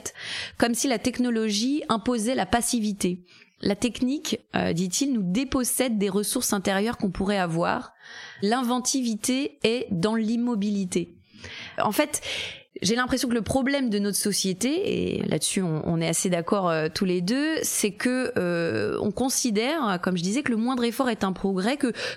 comme si la technologie imposait la passivité. La technique, euh, dit il, nous dépossède des ressources intérieures qu'on pourrait avoir. L'inventivité est dans l'immobilité. En fait, j'ai l'impression que le problème de notre société, et là-dessus on, on est assez d'accord euh, tous les deux, c'est que euh, on considère, comme je disais, que le moindre effort est un progrès, que